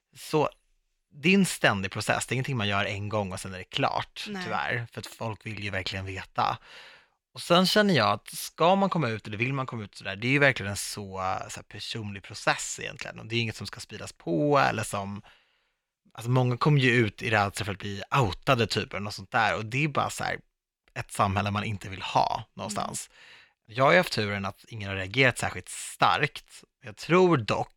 så det är en ständig process, det är ingenting man gör en gång och sen är det klart Nej. tyvärr, för att folk vill ju verkligen veta. Och sen känner jag att ska man komma ut eller vill man komma ut så där, det är ju verkligen en så, så här, personlig process egentligen. Och Det är inget som ska spidas på eller som Alltså många kommer ju ut i rädsla för att bli outade typer, och sånt där. Och det är bara så här ett samhälle man inte vill ha någonstans. Mm. Jag har ju haft turen att ingen har reagerat särskilt starkt. Jag tror